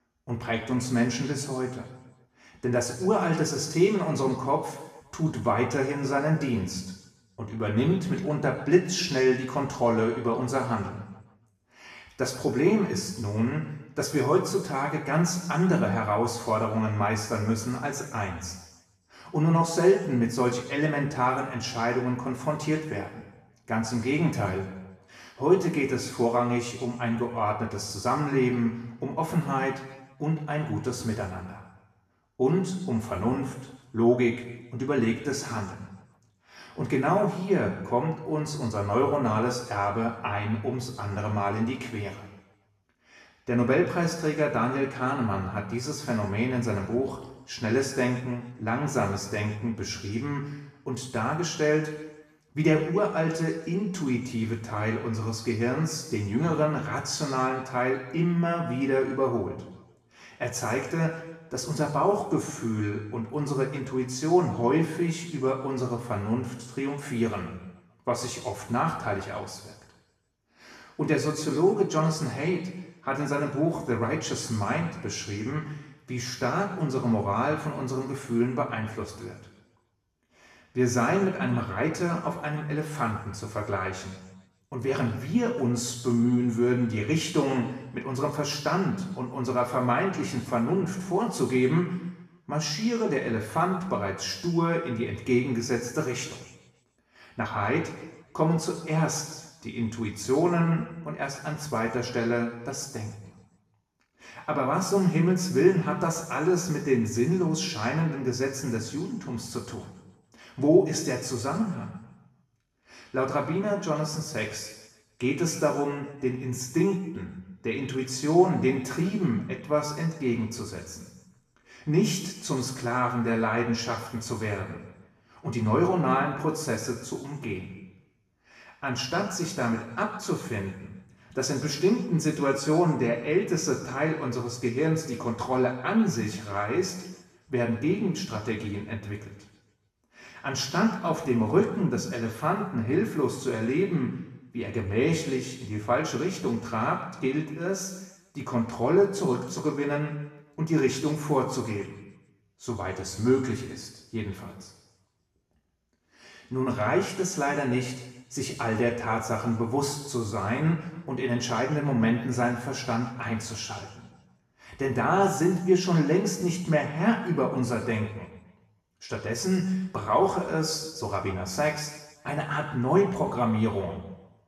und prägt uns Menschen bis heute. Denn das uralte System in unserem Kopf tut weiterhin seinen Dienst und übernimmt mitunter blitzschnell die Kontrolle über unser Handeln. Das Problem ist nun, dass wir heutzutage ganz andere Herausforderungen meistern müssen als einst und nur noch selten mit solch elementaren Entscheidungen konfrontiert werden. Ganz im Gegenteil. Heute geht es vorrangig um ein geordnetes Zusammenleben, um Offenheit und ein gutes Miteinander. Und um Vernunft, Logik und überlegtes Handeln. Und genau hier kommt uns unser neuronales Erbe ein ums andere Mal in die Quere. Der Nobelpreisträger Daniel Kahnemann hat dieses Phänomen in seinem Buch Schnelles Denken, langsames Denken beschrieben und dargestellt, wie der uralte intuitive Teil unseres Gehirns den jüngeren rationalen Teil immer wieder überholt. Er zeigte, dass unser Bauchgefühl und unsere Intuition häufig über unsere Vernunft triumphieren, was sich oft nachteilig auswirkt. Und der Soziologe Jonathan Haidt hat in seinem Buch The Righteous Mind beschrieben, wie stark unsere Moral von unseren Gefühlen beeinflusst wird. Wir seien mit einem Reiter auf einem Elefanten zu vergleichen. Und während wir uns bemühen würden, die Richtung mit unserem Verstand und unserer vermeintlichen Vernunft vorzugeben, marschiere der Elefant bereits stur in die entgegengesetzte Richtung. Nach Hayd kommen zuerst die Intuitionen und erst an zweiter Stelle das Denken. Aber was um Himmels willen hat das alles mit den sinnlos scheinenden Gesetzen des Judentums zu tun? Wo ist der Zusammenhang? Laut Rabbiner Jonathan Sachs geht es darum, den Instinkten, der Intuition, den Trieben etwas entgegenzusetzen. Nicht zum Sklaven der Leidenschaften zu werden und die neuronalen Prozesse zu umgehen. Anstatt sich damit abzufinden, dass in bestimmten Situationen der älteste Teil unseres Gehirns die Kontrolle an sich reißt, werden Gegenstrategien entwickelt. Anstatt auf dem Rücken des Elefanten hilflos zu erleben, wie er gemächlich in die falsche Richtung trabt, gilt es, die Kontrolle zurückzugewinnen und die Richtung vorzugeben. Soweit es möglich ist, jedenfalls. Nun reicht es leider nicht, sich all der Tatsachen bewusst zu sein und in entscheidenden Momenten seinen Verstand einzuschalten. Denn da sind wir schon längst nicht mehr Herr über unser Denken. Stattdessen brauche es, so Rabina Sachs, eine Art Neuprogrammierung.